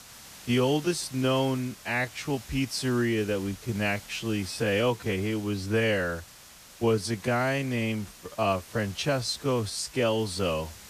the oldest known actual pizzeria that we can actually say okay it was there was a guy named uh, Francesco Schelzo,